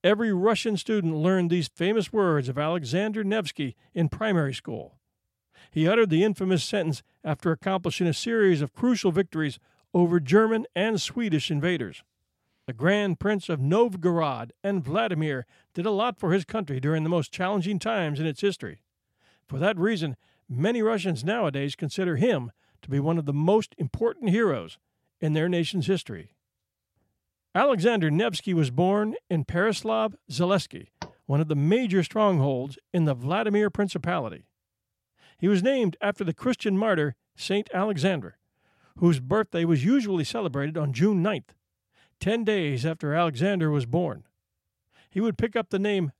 Every Russian student learned these famous words of Alexander Nevsky in primary school. He uttered the infamous sentence after accomplishing a series of crucial victories over German and Swedish invaders. The Grand Prince of Novgorod and Vladimir did a lot for his country during the most challenging times in its history. For that reason, many Russians nowadays consider him to be one of the most important heroes in their nation's history. Alexander Nevsky was born in Parislav, Zaleski, one of the major strongholds in the Vladimir Principality. He was named after the Christian martyr, Saint Alexander, whose birthday was usually celebrated on June 9th. Ten days after Alexander was born, he would pick up the name